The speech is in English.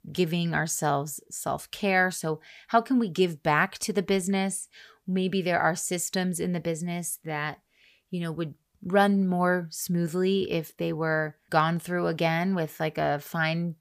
giving ourselves self-care. So, how can we give back to the business? Maybe there are systems in the business that, you know, would run more smoothly if they were gone through again with like a